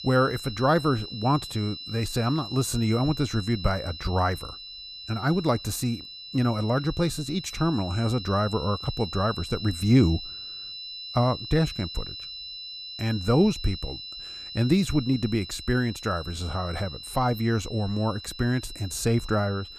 where, if a driver wants to, they say, I'm not listening to you. I want this reviewed by a driver. And I would like to see, you know, at larger places, each terminal has a driver or a couple of drivers that review uh, dash cam footage. And those people, and these would need to be experienced drivers, is how I'd have it five years or more experienced and safe drivers.